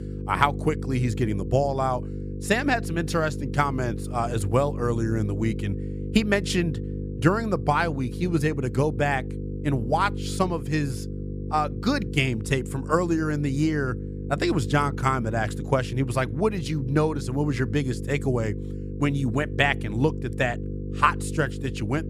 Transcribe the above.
uh, how quickly he's getting the ball out. Sam had some interesting comments uh, as well earlier in the week. And he mentioned during the bye week, he was able to go back and watch some of his uh, good game tape from earlier in the year. I think it was John Kahn that asked the question. He was like, what did you notice? And what was your biggest takeaway when you went back and looked at that Hot stretch that you went